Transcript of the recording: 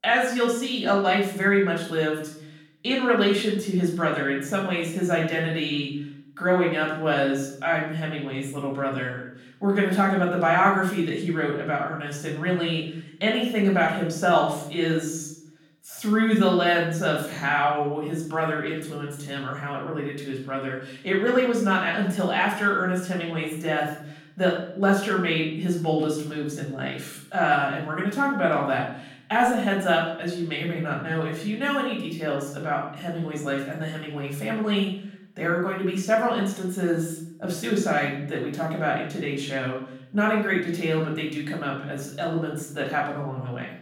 as you'll see a life very much lived in relation to his brother in some ways his identity growing up was i'm hemingway's little brother we're going to talk about the biography that he wrote about ernest and really anything about himself is through the lens of how his brother influenced him or how it related to his brother it really was not until after ernest hemingway's death that lester made his boldest moves in life uh, and we're going to talk about all that as a heads up as you may or may not know if you know any details about hemingway's life and the hemingway family there are going to be several instances of suicide that we talk about in today's show, not in great detail, but they do come up as elements that happen along the way.